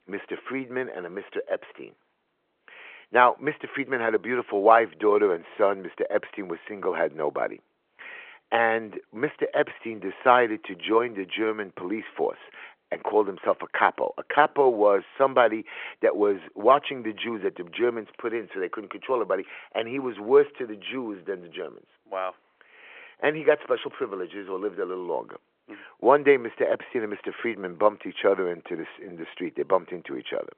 Mr. Friedman and a Mr. Epstein. Now, Mr. Friedman had a beautiful wife, daughter, and son. Mr. Epstein was single, had nobody. And Mr. Epstein decided to join the German police force and called himself a capo. A capo was somebody that was watching the Jews that the Germans put in so they couldn't control everybody, and he was worse to the Jews than the Germans. Wow. And he got special privileges or lived a little longer. One day, Mr. Epstein and Mr. Friedman bumped each other into this in the street. They bumped into each other.